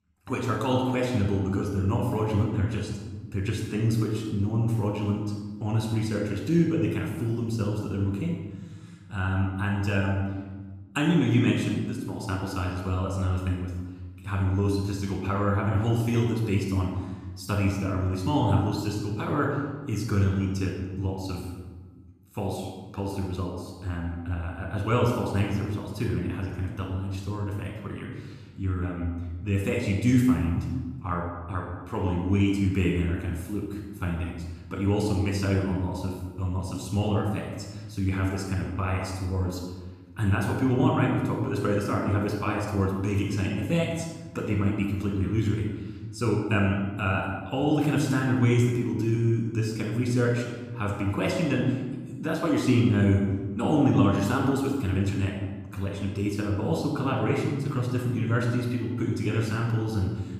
which are called questionable because they're not fraudulent they're just they're just things which non-fraudulent, honest researchers do, but they kind of fool themselves that they're okay. Um, and um, and you know, you mentioned the small sample size as well. That's another thing with having low statistical power. Having a whole field that's based on studies that are really small and have low statistical power is going to lead to lots of false positive results, um, uh, as well as false negative results too. I mean, it has a kind of double-edged sword effect where your you're, um, the effects you do find are are probably way too big and are kind of fluke findings but you also miss out on lots of on lots of smaller effects so you have this kind of bias towards and that's what people want right we've talked about this right at the start you have this bias towards big exciting effects but they might be completely illusory so um uh, all the kind of standard ways that people do this kind of research have been questioned and that's what you're seeing now not only larger samples with kind of internet collection of data but also collaborations across different universities people putting together samples and